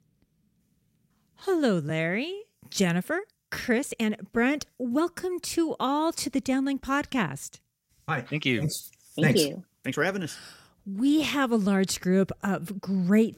Hello, Larry, Jennifer, Chris, and Brent. Welcome to all to the Downlink podcast. Hi, thank you. Thanks. Thanks. Thanks for having us. We have a large group of great